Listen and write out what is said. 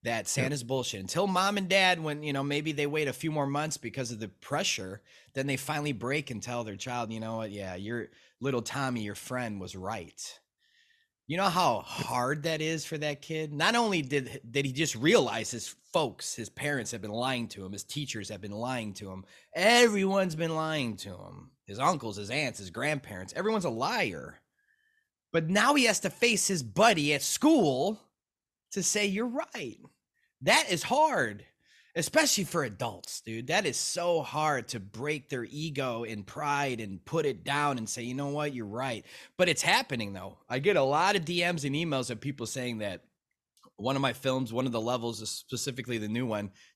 That Santa's yep. bullshit until mom and dad, when you know, maybe they wait a few more months because of the pressure, then they finally break and tell their child, you know what, yeah, your little Tommy, your friend was right. You know how hard that is for that kid? Not only did, did he just realize his folks, his parents have been lying to him, his teachers have been lying to him, everyone's been lying to him his uncles, his aunts, his grandparents, everyone's a liar. But now he has to face his buddy at school to say you're right that is hard especially for adults dude that is so hard to break their ego and pride and put it down and say you know what you're right but it's happening though i get a lot of dms and emails of people saying that one of my films one of the levels specifically the new one